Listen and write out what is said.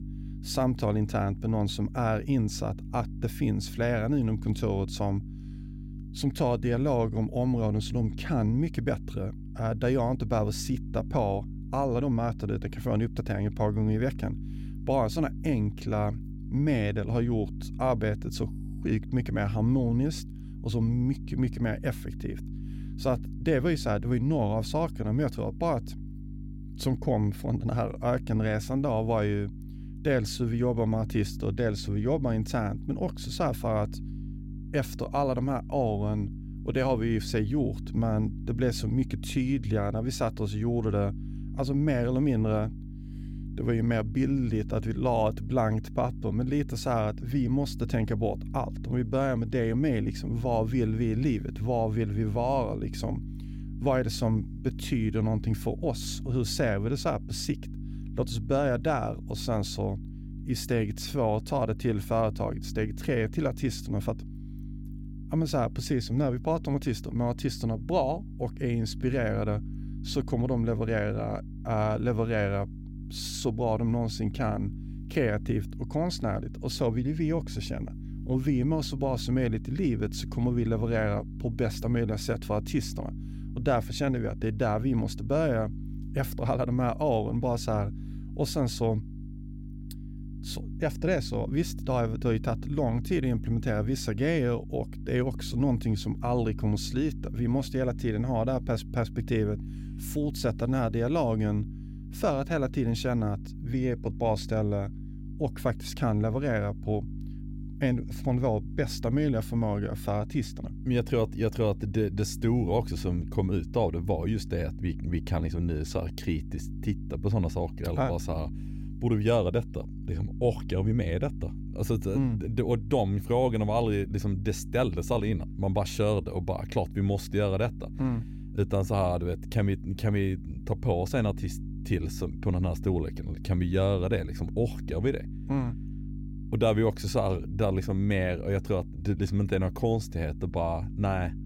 samtal internt med någon som är insatt, att det finns flera nu inom kontoret som, som tar dialog om områden som de kan mycket bättre. Äh, där jag inte behöver sitta på alla de möten utan kan få en uppdatering ett par gånger i veckan. Bara sådana enkla medel har gjort arbetet så sjukt mycket mer harmoniskt och så mycket, mycket mer effektivt. Så att det var ju, så här, det var ju några av sakerna, men jag tror att bara att, som kom från den här ökenresan då var ju Dels hur vi jobbar med artister, dels hur vi jobbar internt, men också så här för att efter alla de här åren, och det har vi i och för sig gjort, men det blev så mycket tydligare när vi satte oss och gjorde det. Alltså mer eller mindre, det var ju mer bildligt att vi la ett blankt papper, men lite så här att vi måste tänka bort allt. Om vi börjar med det och med, liksom, vad vill vi i livet? vad vill vi vara? Liksom? Vad är det som betyder någonting för oss och hur ser vi det så här på sikt? Låt oss börja där och sen så i steg två ta det till företaget. Steg tre till artisterna för att, ja men så här, precis som när vi pratar om artister, med artisterna är bra och är inspirerade så kommer de leverera, äh, leverera så bra de någonsin kan kreativt och konstnärligt. Och så vill ju vi också känna. Om vi mår så bra som möjligt i livet så kommer vi leverera på bästa möjliga sätt för artisterna. Och därför känner vi att det är där vi måste börja efter alla de här aven bara så här och sen så, så, efter det så visst, det har ju tagit lång tid att implementera vissa grejer och det är också någonting som aldrig kommer att slita. Vi måste hela tiden ha det här perspektivet, fortsätta den här dialogen för att hela tiden känna att vi är på ett bra ställe och faktiskt kan leverera på från vår bästa möjliga förmåga för artisterna. Men jag tror att, jag tror att det, det stora också som kom ut av det var just det att vi, vi kan liksom nu så här kritiskt titta på sådana saker. Äh. Eller bara så här, borde vi göra detta? Liksom, orkar vi med detta? Alltså, mm. det, och De frågorna var aldrig, liksom, det ställdes aldrig innan. Man bara körde och bara klart vi måste göra detta. Mm. Utan så här, du vet, kan, vi, kan vi ta på oss en artist till, som, på den här storleken? Eller kan vi göra det? Liksom, orkar vi det? Mm. Och där vi också såhär, där liksom mer, och jag tror att det liksom inte är några konstigheter bara, nej,